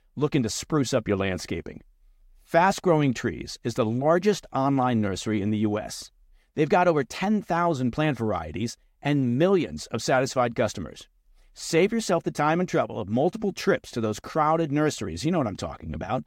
looking to spruce up your landscaping Fast Growing Trees is the largest online nursery in the U.S., they've got over 10,000 plant varieties and millions of satisfied customers. Save yourself the time and trouble of multiple trips to those crowded nurseries. You know what I'm talking about.